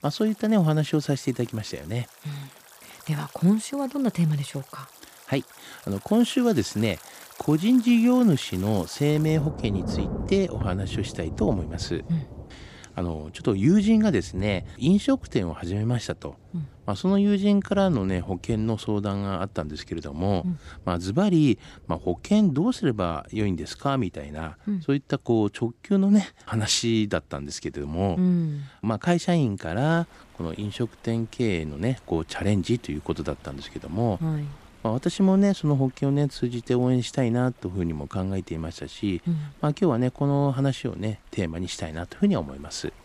まあ、そういったねお話をさせていただきましたよね、うん。では今週はどんなテーマでしょうか。はいあの今週はですね個人事業主の生命保険についてお話をしたいと思います。うんあのちょっと友人がですね飲食店を始めましたと、うんまあ、その友人からの、ね、保険の相談があったんですけれども、うんまあ、ズバリまあ保険どうすれば良いんですかみたいな、うん、そういったこう直球の、ね、話だったんですけれども、うんまあ、会社員からこの飲食店経営の、ね、こうチャレンジということだったんですけれども。はい私も、ね、その保険をね通じて応援したいなというふうにも考えていましたし、うんまあ、今日はねこの話を